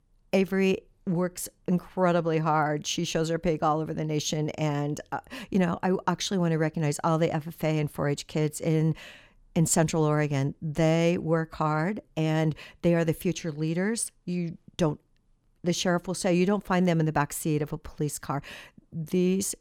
Avery works incredibly hard. She shows her pig all over the nation, and uh, you know I actually want to recognize all the FFA and four H kids in in central oregon, they work hard and they are the future leaders. you don't, the sheriff will say, you don't find them in the back seat of a police car. these